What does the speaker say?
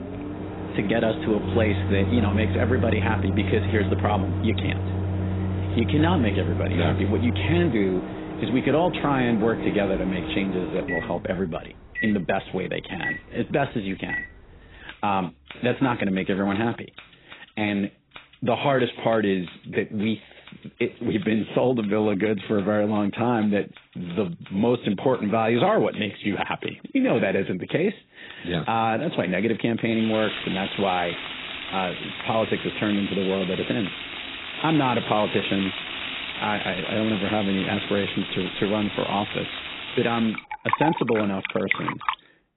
to get us to a place that, you know, makes everybody happy because here's the problem. You can't. You cannot make everybody no. happy. What you can do is we could all try and work together to make changes that will help everybody in the best way they can, as best as you can. Um, that's not going to make everyone happy. And the hardest part is that we th- it, we've been sold a bill of goods for a very long time that the most important values are what makes you happy. We know that isn't the case. Yeah, uh, that's why negative campaigning works, and that's why uh, politics has turned into the world that it's in. I'm not a politician. I, I, I don't ever have any aspirations to to run for office. But I'm a sensible enough person